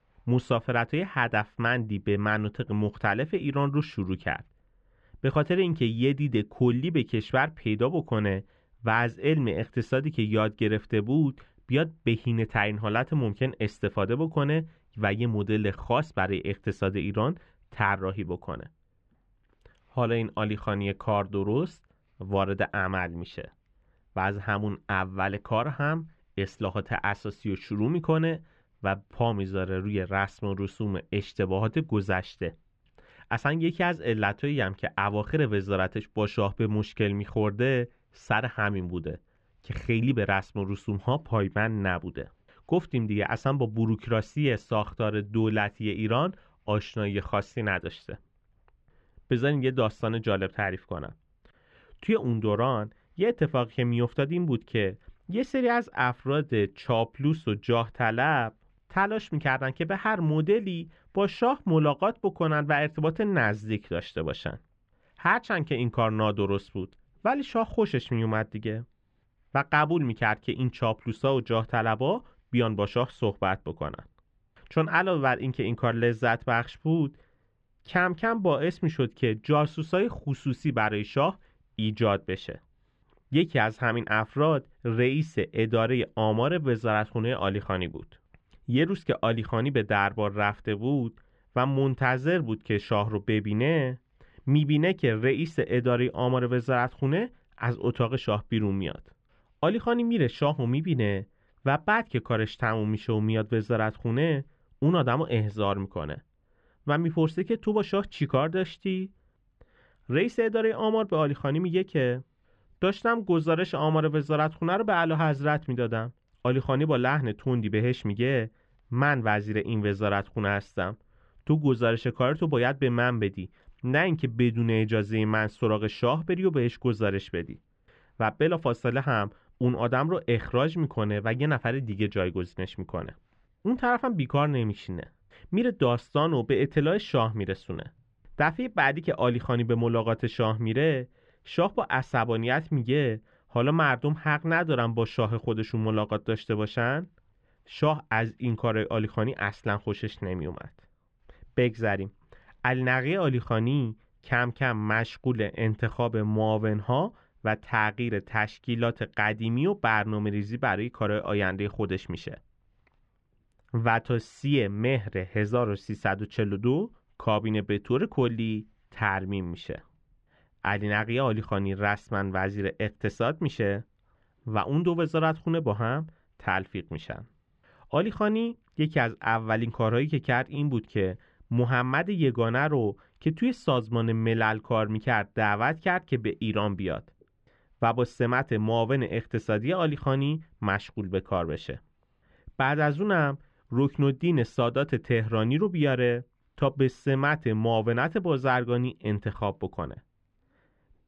مسافرت هدفمندی به مناطق مختلف ایران رو شروع کرد به خاطر اینکه یه دید کلی به کشور پیدا بکنه و از علم اقتصادی که یاد گرفته بود بیاد بهینه ترین حالت ممکن استفاده بکنه و یه مدل خاص برای اقتصاد ایران طراحی بکنه حالا این آلیخانی کار درست وارد عمل میشه و از همون اول کار هم اصلاحات اساسی رو شروع میکنه و پا میذاره روی رسم و رسوم اشتباهات گذشته اصلا یکی از علتهایی هم که اواخر وزارتش با شاه به مشکل میخورده سر همین بوده که خیلی به رسم و رسوم ها پایبند نبوده گفتیم دیگه اصلا با بروکراسی ساختار دولتی ایران آشنایی خاصی نداشته بزنین یه داستان جالب تعریف کنم توی اون دوران یه اتفاقی که میافتاد این بود که یه سری از افراد چاپلوس و جاه طلب تلاش میکردن که به هر مدلی با شاه ملاقات بکنن و ارتباط نزدیک داشته باشن هرچند که این کار نادرست بود ولی شاه خوشش میومد دیگه و قبول میکرد که این چاپلوسا و جاه طلبا بیان با شاه صحبت بکنن چون علاوه بر اینکه این کار لذت بخش بود کم کم باعث می شد که جاسوسای خصوصی برای شاه ایجاد بشه یکی از همین افراد رئیس اداره آمار وزارتخونه آلی خانی بود یه روز که آلی خانی به دربار رفته بود و منتظر بود که شاه رو ببینه میبینه که رئیس اداره آمار وزارتخونه از اتاق شاه بیرون میاد آلی خانی میره شاه و میبینه و بعد که کارش تموم میشه و میاد وزارت خونه اون آدم رو احزار میکنه و میپرسه که تو با شاه چی کار داشتی؟ رئیس اداره آمار به آلی خانی میگه که داشتم گزارش آمار وزارت خونه رو به علا حضرت میدادم آلی خانی با لحن تندی بهش میگه من وزیر این وزارت خونه هستم تو گزارش کارتو باید به من بدی نه اینکه بدون اجازه من سراغ شاه بری و بهش گزارش بدی و بلا فاصله هم اون آدم رو اخراج میکنه و یه نفر دیگه جایگزینش میکنه اون طرفم بیکار نمیشینه میره داستان و به اطلاع شاه میرسونه دفعه بعدی که آلی خانی به ملاقات شاه میره شاه با عصبانیت میگه حالا مردم حق ندارن با شاه خودشون ملاقات داشته باشن شاه از این کار آلی خانی اصلا خوشش نمیومد. بگذریم علی نقی آلی خانی کم کم مشغول انتخاب معاونها و تغییر تشکیلات قدیمی و برنامه ریزی برای کار آینده خودش میشه و تا سی مهر 1342 کابینه به طور کلی ترمیم میشه علی نقی آلی خانی رسمن وزیر اقتصاد میشه و اون دو وزارت خونه با هم تلفیق میشن آلی خانی یکی از اولین کارهایی که کرد این بود که محمد یگانه رو که توی سازمان ملل کار میکرد دعوت کرد که به ایران بیاد و با سمت معاون اقتصادی آلیخانی مشغول به کار بشه. بعد از اونم رکنالدین سادات تهرانی رو بیاره تا به سمت معاونت بازرگانی انتخاب بکنه.